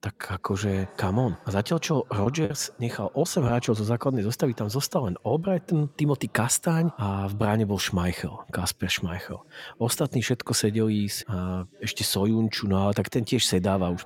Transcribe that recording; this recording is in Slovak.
tak akože come on. A zatiaľ, čo Rodgers nechal 8 hráčov zo základnej zostavy, tam zostal len Albrighton, Timothy Kastaň a v bráne bol Schmeichel, Kasper Schmeichel. Ostatní všetko sedeli a ešte Sojúnču, no ale tak ten tiež sedáva už